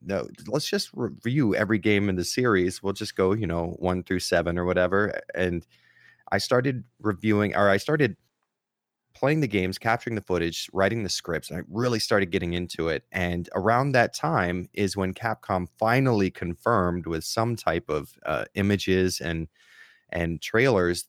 no, let's just review every game in the series, we'll just go, you know, one through seven or whatever. And I started reviewing, or I started. Playing the games, capturing the footage, writing the scripts—I really started getting into it. And around that time is when Capcom finally confirmed with some type of uh, images and and trailers